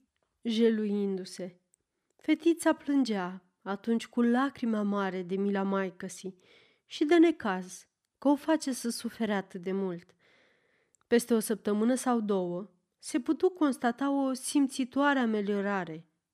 geluindu se Fetița plângea atunci cu lacrima mare de mila maică și de necaz că o face să sufere atât de mult. Peste o săptămână sau două se putu constata o simțitoare ameliorare